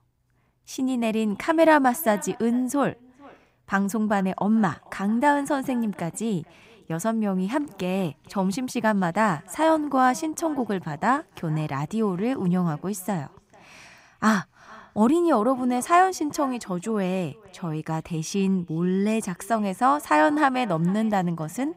신이 내린 카메라 마사지 은솔, 방송반의 엄마 강다은 선생님까지 여섯 명이 함께 점심시간마다 사연과 신청곡을 받아 교내 라디오를 운영하고 있어요. 아, 어린이 여러분의 사연 신청이 저조해 저희가 대신 몰래 작성해서 사연함에 넘는다는 것은